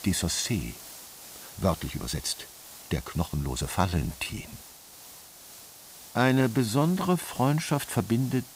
Dessaucer, wörtlich übersetzt der knochenlose Valentin. Eine besondere Freundschaft verbindet